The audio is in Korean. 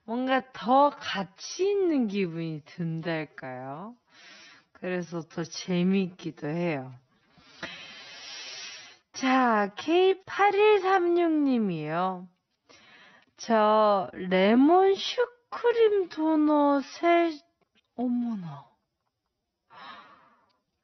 더 가치 있는 기분이 든달까요? 그래서 더재밌기도 해요. 자 k8136 님이요. 저 레몬 슈크림 토넛의 어머나